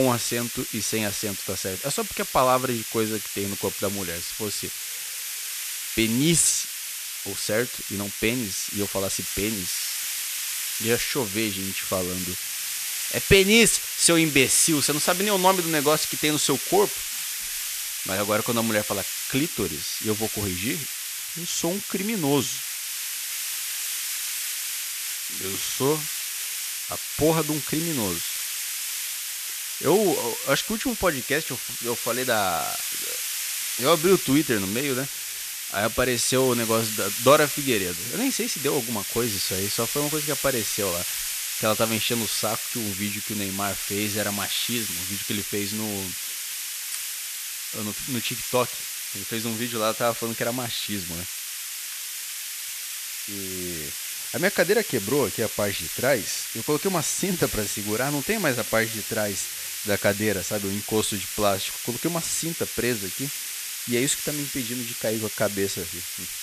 acento e sem acento está certo? É só porque a palavra de coisa que tem no corpo da mulher, se fosse penis, ou certo, e não pênis, e eu falasse pênis, ia chover gente falando. É penis, seu imbecil. Você não sabe nem o nome do negócio que tem no seu corpo. Mas agora quando a mulher fala clítoris e eu vou corrigir, eu sou um criminoso. Eu sou a porra de um criminoso. Eu, eu acho que no último podcast eu, eu falei da... Eu abri o Twitter no meio, né? Aí apareceu o negócio da Dora Figueiredo. Eu nem sei se deu alguma coisa isso aí. Só foi uma coisa que apareceu lá que ela tava enchendo o saco que um vídeo que o Neymar fez era machismo, o vídeo que ele fez no no TikTok, ele fez um vídeo lá, tava falando que era machismo, né? E a minha cadeira quebrou aqui a parte de trás, eu coloquei uma cinta para segurar, não tem mais a parte de trás da cadeira, sabe? O encosto de plástico, coloquei uma cinta presa aqui, e é isso que tá me impedindo de cair com a cabeça aqui.